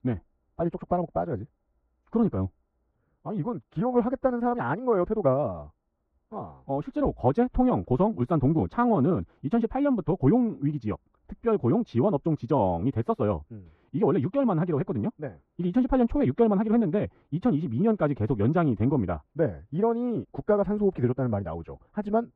네. 빨리 쪽쪽 빨아먹고 빠져야지. 그러니까요. 아니, 이건 기억을 하겠다는 사람이 아닌 거예요, 태도가. 아. 어, 실제로, 거제, 통영, 고성, 울산, 동구, 창원은 2018년부터 고용위기 지역, 특별 고용 지원 업종 지정이 됐었어요. 음. 이게 원래 6개월만 하기로 했거든요? 네. 이게 2018년 초에 6개월만 하기로 했는데, 2022년까지 계속 연장이 된 겁니다. 네. 이러니, 국가가 산소호흡기 되줬다는 말이 나오죠. 하지만,